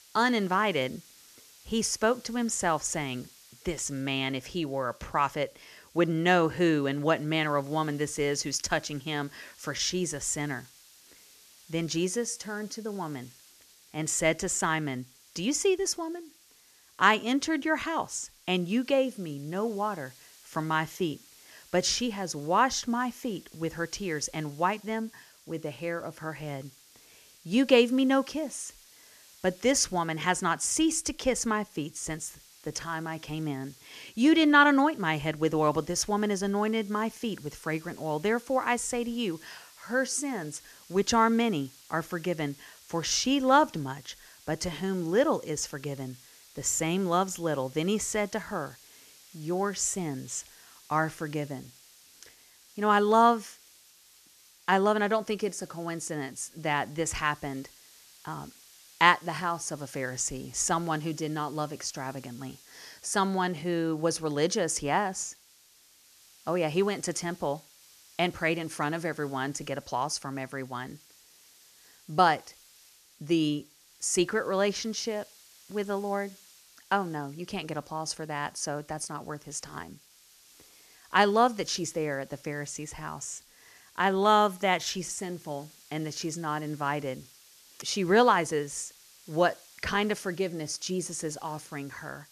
uninvited. He spoke to himself, saying, This man, if he were a prophet, would know who and what manner of woman this is who's touching him, for she's a sinner. Then Jesus turned to the woman and said to Simon, Do you see this woman? I entered your house, and you gave me no water for my feet. But she has washed my feet with her tears and wiped them with the hair of her head. You gave me no kiss, but this woman has not ceased to kiss my feet since the time I came in. You did not anoint my head with oil, but this woman has anointed my feet with fragrant oil. Therefore I say to you, her sins, which are many, are forgiven. For she loved much, but to whom little is forgiven, the same loves little. Then he said to her, Your sins, are forgiven you know i love i love and i don't think it's a coincidence that this happened um, at the house of a pharisee someone who did not love extravagantly someone who was religious yes oh yeah he went to temple and prayed in front of everyone to get applause from everyone but the secret relationship with the lord oh no you can't get applause for that so that's not worth his time I love that she's there at the Pharisee's house. I love that she's sinful and that she's not invited. She realizes what kind of forgiveness Jesus is offering her.